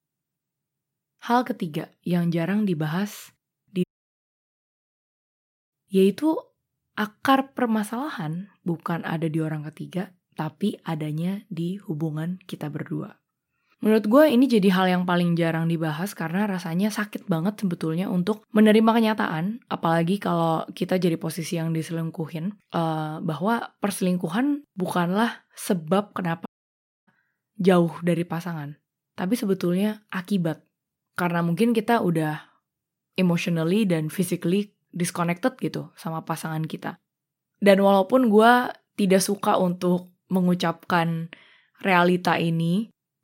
Hal ketiga yang jarang dibahas di yaitu akar permasalahan, bukan ada di orang ketiga tapi adanya di hubungan kita berdua. Menurut gue, ini jadi hal yang paling jarang dibahas karena rasanya sakit banget sebetulnya untuk menerima kenyataan. Apalagi kalau kita jadi posisi yang diselingkuhin, uh, bahwa perselingkuhan bukanlah sebab kenapa jauh dari pasangan, tapi sebetulnya akibat karena mungkin kita udah emotionally dan physically disconnected gitu sama pasangan kita. Dan walaupun gue tidak suka untuk mengucapkan realita ini.